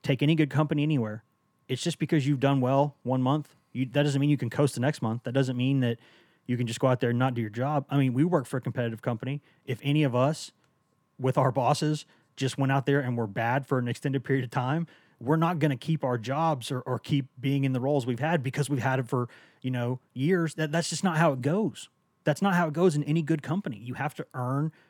take any good company anywhere it's just because you've done well one month you, that doesn't mean you can coast the next month that doesn't mean that you can just go out there and not do your job i mean we work for a competitive company if any of us with our bosses just went out there and were bad for an extended period of time we're not going to keep our jobs or, or keep being in the roles we've had because we've had it for you know years that, that's just not how it goes that's not how it goes in any good company. You have to earn